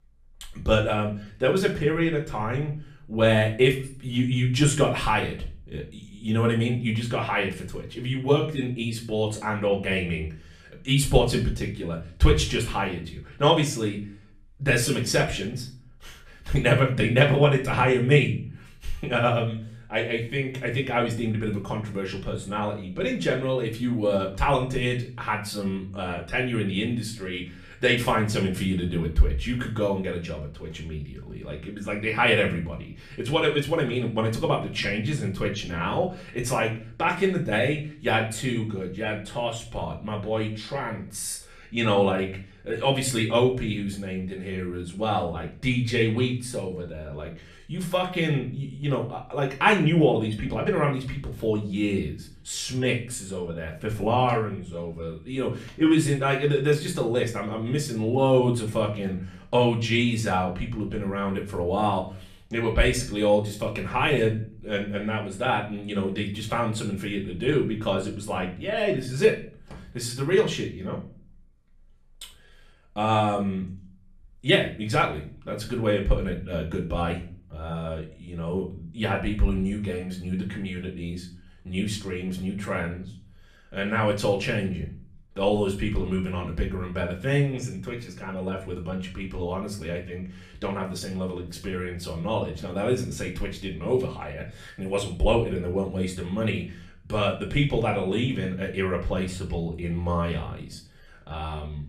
But um, there was a period of time where if you, you just got hired, you know what I mean? You just got hired for Twitch. If you worked in esports and or gaming, esports in particular, Twitch just hired you. Now, obviously, there's some exceptions they never they never wanted to hire me. Um I, I think I think I was deemed a bit of a controversial personality. But in general, if you were talented, had some uh tenure in the industry, they'd find something for you to do at Twitch. You could go and get a job at Twitch immediately. Like it was like they hired everybody. It's what it, it's what I mean when I talk about the changes in Twitch now. It's like back in the day, you had too good, you had Tosspot, my boy Trance. You know, like obviously Opie, who's named in here as well, like DJ Wheat's over there. Like you fucking, you, you know, like I knew all of these people. I've been around these people for years. Smix is over there. Fifth Laurens over. You know, it was in like. There's just a list. I'm, I'm missing loads of fucking OGs out. People who've been around it for a while. They were basically all just fucking hired, and and that was that. And you know, they just found something for you to do because it was like, yay, this is it. This is the real shit. You know. Um, yeah, exactly. That's a good way of putting it. Uh, goodbye. Uh, you know, you had people who knew games, knew the communities, new streams, new trends, and now it's all changing. All those people are moving on to bigger and better things, and Twitch is kind of left with a bunch of people who, honestly, I think don't have the same level of experience or knowledge. Now, that isn't to say Twitch didn't overhire and it wasn't bloated and they weren't wasting money, but the people that are leaving are irreplaceable in my eyes. Um,